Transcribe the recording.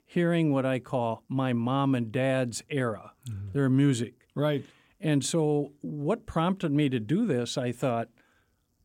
Hearing what I call my mom and dad's era, mm-hmm. their music. Right. And so, what prompted me to do this? I thought,